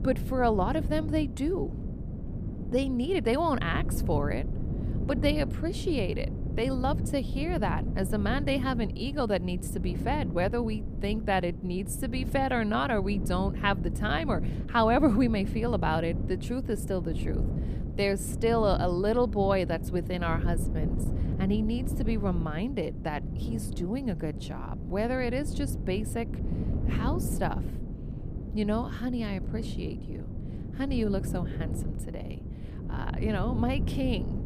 but for a lot of them they do they need it. They won't ask for it, but they appreciate it. They love to hear that. As a man, they have an ego that needs to be fed, whether we think that it needs to be fed or not, or we don't have the time, or however we may feel about it, the truth is still the truth. There's still a, a little boy that's within our husbands, and he needs to be reminded that he's doing a good job, whether it is just basic house stuff. You know, honey, I appreciate you. Honey, you look so handsome today. Uh, you know, my king,